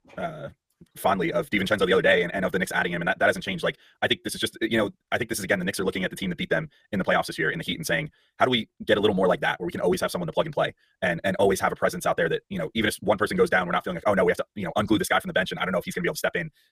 fondly of DiVincenzo the other day and, and of the Knicks adding him and that that hasn't changed. Like I think this is just you know, I think this is again the Knicks are looking at the team that beat them in the playoffs this year in the heat and saying, How do we get a little more like that where we can always have someone to plug and play? And and always have a presence out there that, you know, even if one person goes down, we're not feeling like, oh no, we have to, you know, unglue this guy from the bench. And I don't know if he's gonna be able to step in